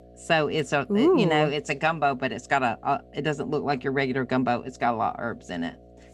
So it's a Ooh. you know it's a gumbo, but it's got a, a it doesn't look like your regular gumbo. It's got a lot of herbs in it.